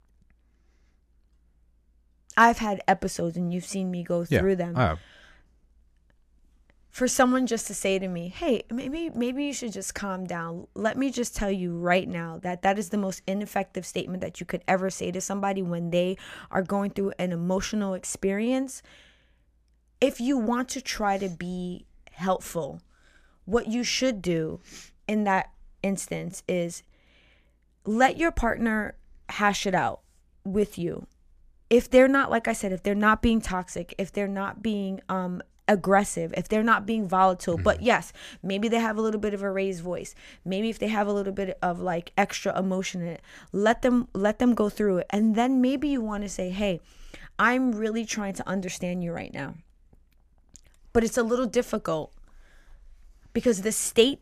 I've had episodes and you've seen me go yeah, through them. For someone just to say to me, "Hey, maybe maybe you should just calm down." Let me just tell you right now that that is the most ineffective statement that you could ever say to somebody when they are going through an emotional experience. If you want to try to be helpful, what you should do in that instance is let your partner hash it out with you. If they're not, like I said, if they're not being toxic, if they're not being um, aggressive, if they're not being volatile, mm-hmm. but yes, maybe they have a little bit of a raised voice. Maybe if they have a little bit of like extra emotion in it, let them let them go through it, and then maybe you want to say, "Hey, I'm really trying to understand you right now," but it's a little difficult because the